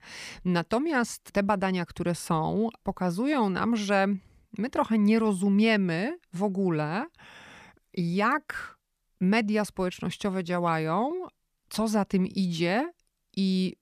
Natomiast te badania, które są, pokazują nam, że my trochę nie rozumiemy w ogóle, jak media społecznościowe działają, co za tym idzie, i